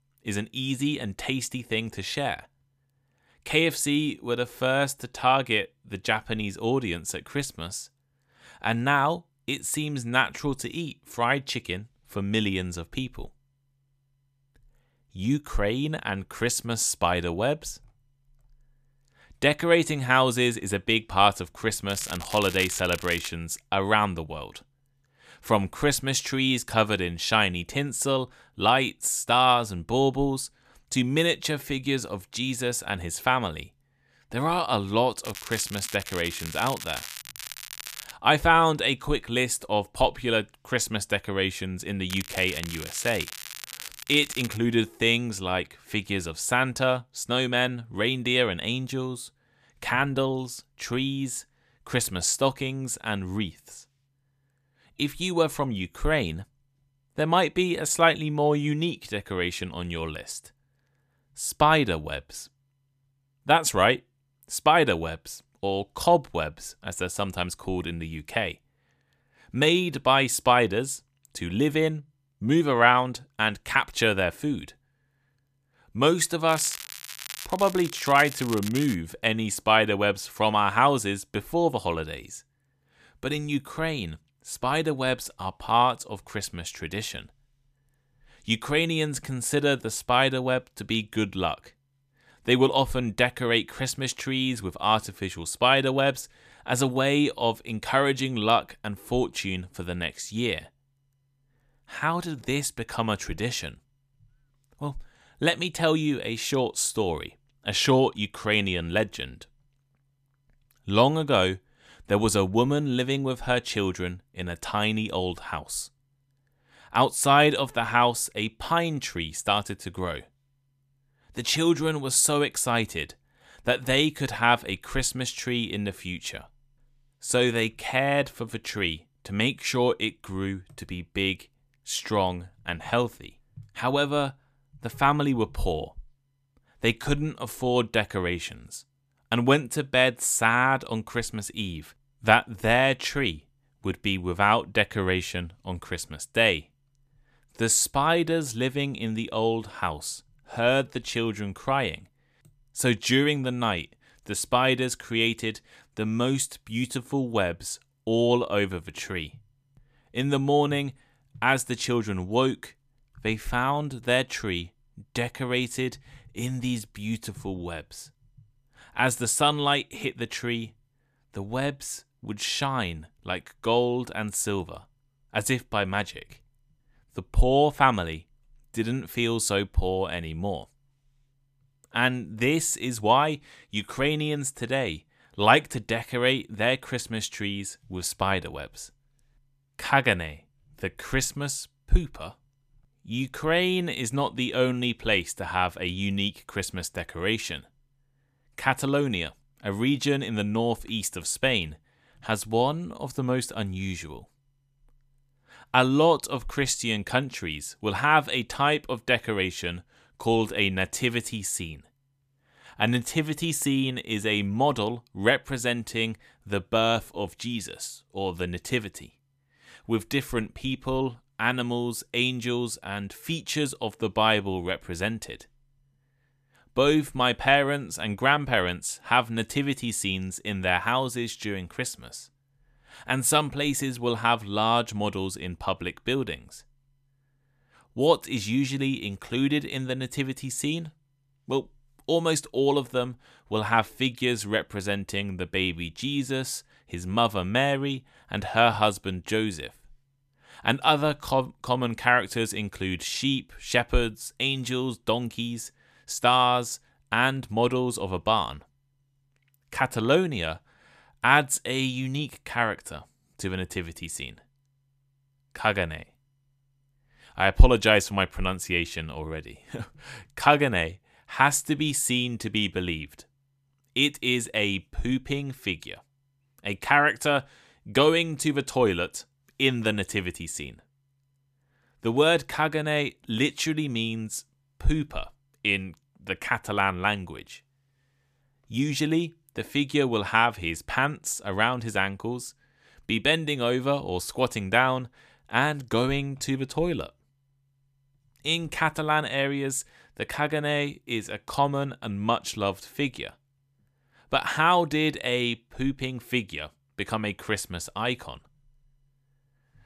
is an easy and tasty thing to share. KFC were the first to target the Japanese audience at Christmas, and now it seems natural to eat fried chicken for millions of people. Ukraine and Christmas spider webs? Decorating houses is a big part of Christmas and holiday celebrations around the world. From Christmas trees covered in shiny tinsel, lights, stars, and baubles, to miniature figures of Jesus and his family, there are a lot of Christmas decorations out there. I found a quick list of popular Christmas decorations in the UK and USA. It included things like figures of Santa, snowmen, reindeer, and angels, candles, trees, Christmas stockings, and wreaths. If you were from Ukraine, there might be a slightly more unique decoration on your list. Spider webs. That's right, spider webs, or cobwebs as they're sometimes called in the UK. Made by spiders to live in, move around, and capture their food. Most of us probably tried to remove any spider webs from our houses before the holidays. But in Ukraine, spider webs are part of Christmas tradition. Ukrainians consider the spider web to be good luck. They will often decorate Christmas trees with artificial spiderwebs as a way of encouraging luck and fortune for the next year. How did this become a tradition? Well, let me tell you a short story, a short Ukrainian legend. Long ago, there was a woman living with her children in a tiny old house. Outside of the house, a pine tree started to grow. The children were so excited that they could have a Christmas tree in the future. So they cared for the tree to make sure it grew to be big, strong, and healthy. However, the family were poor. They couldn't afford decorations and went to bed sad on Christmas Eve that their tree would be without decoration on Christmas Day. The spiders living in the old house heard the children crying. So during the night, the spiders created the most beautiful webs all over the tree. In the morning, as the children woke, they found their tree decorated in these beautiful webs. As the sunlight hit the tree, the webs would shine like gold and silver, as if by magic. The poor family didn't feel so poor anymore. And this is why Ukrainians today like to decorate their Christmas trees with spiderwebs. Kagane, the Christmas pooper. Ukraine is not the only place to have a unique Christmas decoration. Catalonia, a region in the northeast of Spain, has one of the most unusual a lot of Christian countries will have a type of decoration called a nativity scene. A nativity scene is a model representing the birth of Jesus or the Nativity, with different people, animals, angels, and features of the Bible represented. Both my parents and grandparents have nativity scenes in their houses during Christmas. And some places will have large models in public buildings. What is usually included in the nativity scene? Well, almost all of them will have figures representing the baby Jesus, his mother Mary, and her husband Joseph. And other com- common characters include sheep, shepherds, angels, donkeys, stars, and models of a barn. Catalonia adds a unique character to the nativity scene. Kagane. I apologise for my pronunciation already. Kagane has to be seen to be believed. It is a pooping figure. A character going to the toilet in the nativity scene. The word Kagane literally means pooper in the Catalan language. Usually... The figure will have his pants around his ankles, be bending over or squatting down, and going to the toilet. In Catalan areas, the Cagane is a common and much loved figure. But how did a pooping figure become a Christmas icon?